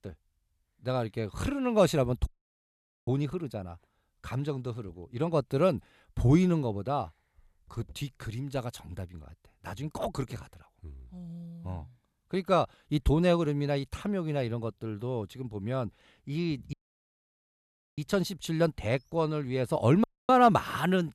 내가 이렇게 흐르는 것이라면 돈이 흐르잖아. 감정도 흐르고 이런 것들은 보이는 것보다 그뒤 그림자가 정답인 것 같아. 나중에 꼭 그렇게 가더라고. 음. 어. 그니까, 러이 돈의 흐름이나 이 탐욕이나 이런 것들도 지금 보면 이 2017년 대권을 위해서 얼마나 많은